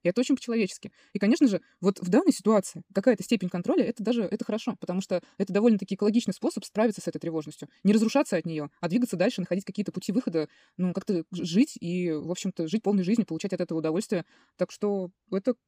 И это очень по-человечески. И, конечно же, вот в данной ситуации какая-то степень контроля это даже это хорошо, потому что это довольно-таки экологичный способ справиться с этой тревожностью, не разрушаться от нее, а двигаться дальше, находить какие-то пути выхода, ну, как-то жить и, в общем-то, жить полной жизнью, получать от этого удовольствие. Так что это